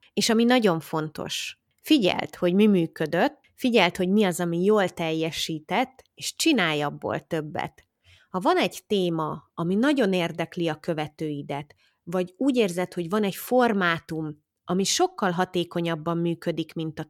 És ami nagyon fontos, figyeld, hogy mi működött, Figyeld, hogy mi az, ami jól teljesített, és csinálj abból többet. Ha van egy téma, ami nagyon érdekli a követőidet, vagy úgy érzed, hogy van egy formátum, ami sokkal hatékonyabban működik, mint a